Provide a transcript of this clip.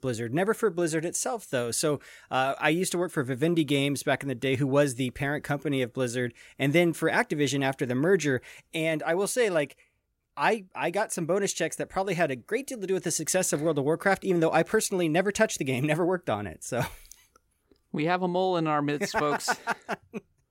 Blizzard, never for Blizzard itself, though. So uh, I used to work for Vivendi Games back in the day, who was the parent company of Blizzard, and then for Activision after the merger. And I will say, like, I—I I got some bonus checks that probably had a great deal to do with the success of World of Warcraft, even though I personally never touched the game, never worked on it. So we have a mole in our midst, folks.